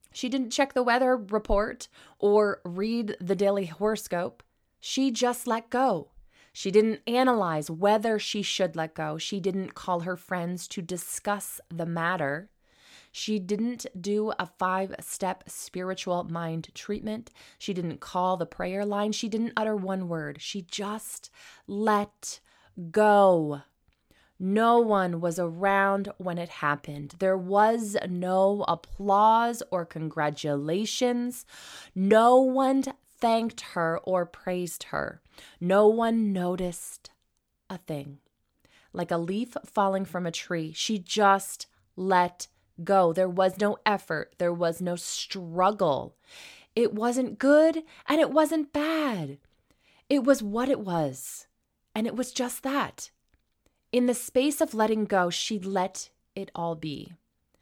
She didn't check the weather report or read the daily horoscope. She just let go. She didn't analyze whether she should let go. She didn't call her friends to discuss the matter. She didn't do a five-step spiritual mind treatment. She didn't call the prayer line. She didn't utter one word. She just let go. No one was around when it happened. There was no applause or congratulations. No one thanked her or praised her. No one noticed a thing. Like a leaf falling from a tree, she just let Go. There was no effort. There was no struggle. It wasn't good and it wasn't bad. It was what it was. And it was just that. In the space of letting go, she let it all be.